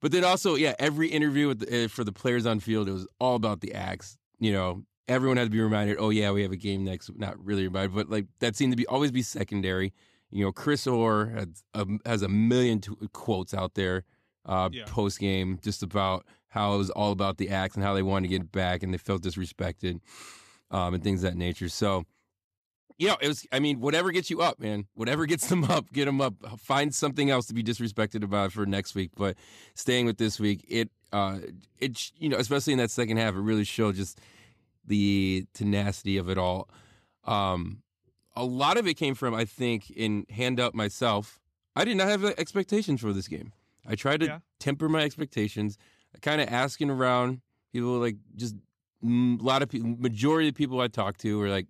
but then also, yeah. Every interview with the, uh, for the players on field, it was all about the ax, You know, everyone had to be reminded. Oh yeah, we have a game next. Not really reminded, but like that seemed to be always be secondary you know chris orr has a million t- quotes out there uh, yeah. post-game just about how it was all about the acts and how they wanted to get back and they felt disrespected um, and things of that nature so you know it was i mean whatever gets you up man whatever gets them up get them up find something else to be disrespected about for next week but staying with this week it uh it you know especially in that second half it really showed just the tenacity of it all um a lot of it came from, I think, in handout myself. I did not have expectations for this game. I tried to yeah. temper my expectations, kind of asking around people, were like, just a lot of people, majority of the people I talked to were